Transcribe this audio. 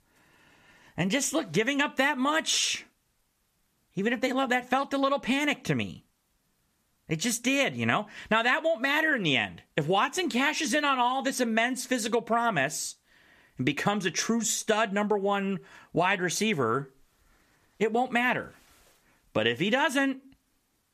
And just look, giving up that much, even if they love that, felt a little panic to me. It just did, you know? Now, that won't matter in the end. If Watson cashes in on all this immense physical promise and becomes a true stud, number one wide receiver, it won't matter. But if he doesn't,